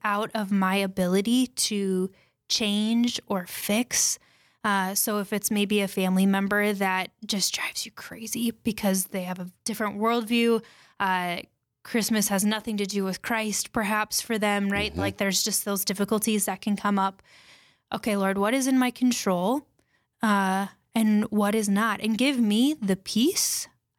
out of my ability to change or fix? Uh, so, if it's maybe a family member that just drives you crazy because they have a different worldview, uh, Christmas has nothing to do with Christ, perhaps for them, right? Mm-hmm. Like there's just those difficulties that can come up. Okay, Lord, what is in my control uh, and what is not? And give me the peace